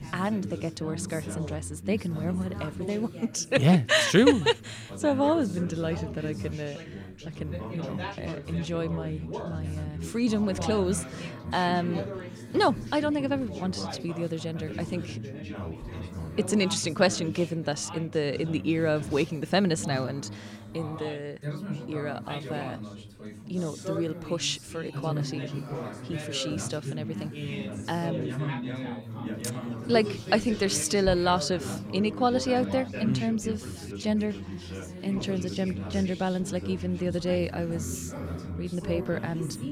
and they get to wear skirts and dresses. They can wear whatever they want." Yeah, it's true. so I've always been delighted that I can uh I can, you know, uh, enjoy my my uh, freedom with clothes. Um, no, I don't think I've ever wanted it to be the other gender. I think it's an interesting question, given that in the in the era of waking the feminist now, and in the era of uh, you know the real push for equality and he for she stuff and everything. Um, like I think there's still a lot of inequality out there in mm. terms of gender in terms of gem- gender balance like even the other day i was reading the paper and